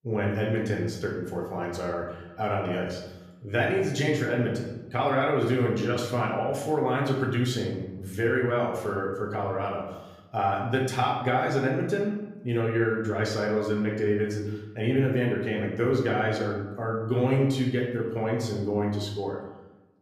when Edmonton's third and fourth lines are out on the ice. That needs to change for Edmonton. Colorado is doing just fine. All four lines are producing very well for for Colorado. Uh, the top guys in Edmonton. You know your Sidles and McDavid's and, and even Evander Kane. Like those guys are are going to get their points and going to score.